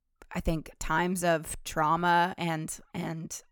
I think times of trauma and and